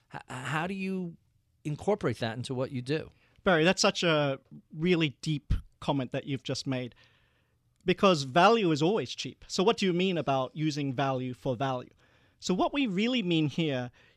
H- how do you incorporate that into what you do Barry, that's such a really deep comment that you've just made because value is always cheap. So, what do you mean about using value for value? So, what we really mean here